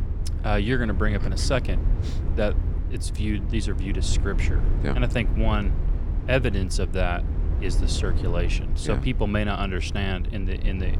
uh, you're going to bring up in a second that it's viewed; these are viewed as scripture. Yeah. And I think one evidence of that is the circulation. So yeah. people may not understand in the in the